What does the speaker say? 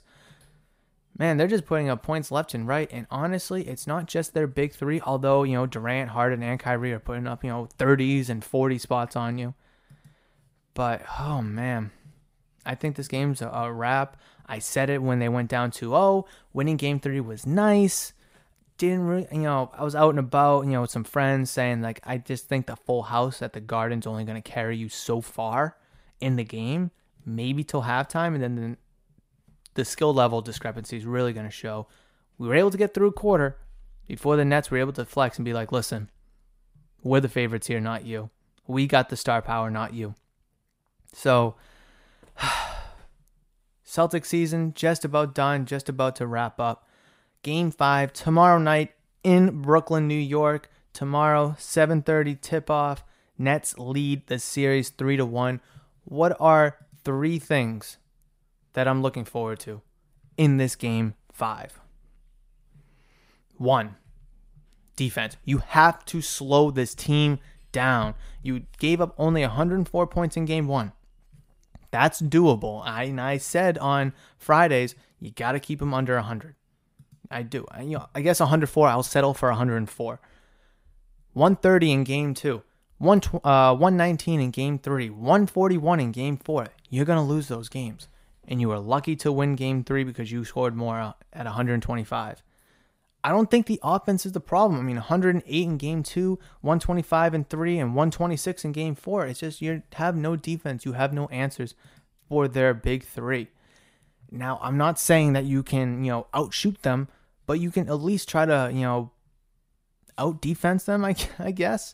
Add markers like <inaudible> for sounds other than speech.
Man, they're just putting up points left and right, and honestly, it's not just their big three. Although you know Durant, Harden, and Kyrie are putting up you know thirties and forty spots on you, but oh man, I think this game's a wrap. I said it when they went down to 0 winning game three was nice. Didn't really you know I was out and about you know with some friends, saying like I just think the full house at the Garden's only gonna carry you so far in the game, maybe till halftime, and then. the the skill level discrepancy is really going to show. We were able to get through a quarter before the Nets were able to flex and be like, "Listen, we're the favorites here, not you. We got the star power, not you." So, <sighs> Celtic season just about done, just about to wrap up. Game five tomorrow night in Brooklyn, New York. Tomorrow, 7:30 tip off. Nets lead the series three to one. What are three things? That I'm looking forward to in this game five. One, defense. You have to slow this team down. You gave up only 104 points in game one. That's doable. I, and I said on Fridays, you gotta keep them under 100. I do. I, you know, I guess 104, I'll settle for 104. 130 in game two, uh, 119 in game three, 141 in game four. You're gonna lose those games. And you were lucky to win game three because you scored more at 125. I don't think the offense is the problem. I mean, 108 in game two, 125 in three, and 126 in game four. It's just you have no defense. You have no answers for their big three. Now, I'm not saying that you can, you know, outshoot them, but you can at least try to, you know, out defense them, I guess.